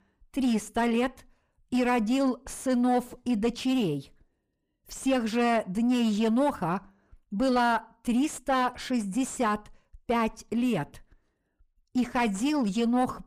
триста лет и родил сынов и дочерей. Всех же дней Еноха было 365 лет. И ходил Енох